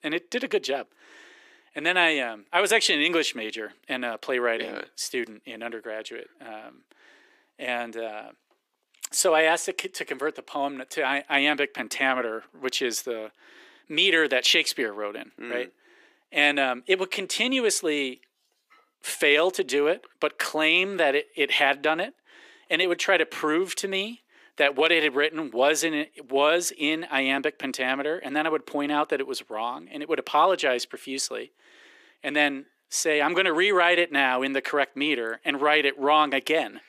and it did a good job. And then I, um, I was actually an English major and a playwriting yeah. student in undergraduate. Um, and uh, so I asked it to convert the poem to I- iambic pentameter, which is the meter that Shakespeare wrote in. Mm. Right, and um, it would continuously fail to do it, but claim that it, it had done it. And it would try to prove to me that what it had written was in was in iambic pentameter, and then I would point out that it was wrong, and it would apologize profusely, and then say, "I'm going to rewrite it now in the correct meter and write it wrong again."